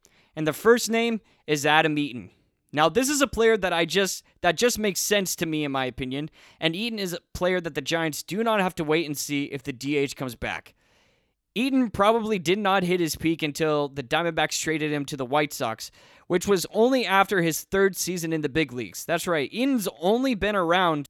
And the first name is Adam Eaton. Now, this is a player that I just that just makes sense to me in my opinion. And Eaton is a player that the Giants do not have to wait and see if the DH comes back. Eaton probably did not hit his peak until the Diamondbacks traded him to the White Sox, which was only after his third season in the big leagues. That's right. Eaton's only been around